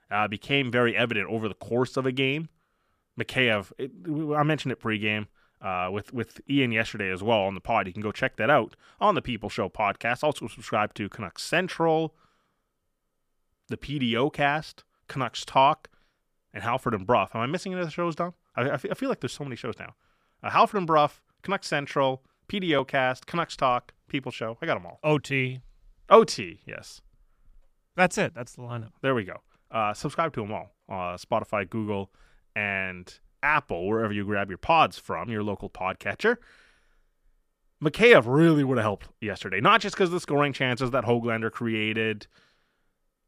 uh, became very evident over the course of a game. McKeough, I mentioned it pregame uh, with with Ian yesterday as well on the pod. You can go check that out on the People Show podcast. Also subscribe to Canucks Central, the PDO Cast, Canucks Talk, and Halford and Bruff. Am I missing any of the shows, Dom? I, I, I feel like there's so many shows now. Uh, Halford and Bruff, Canucks Central, PDO Cast, Canucks Talk, People Show. I got them all. OT, OT, yes. That's it. That's the lineup. There we go. Uh, subscribe to them all uh, Spotify, Google, and Apple, wherever you grab your pods from, your local pod catcher. McKayev really would have helped yesterday, not just because of the scoring chances that Hoaglander created,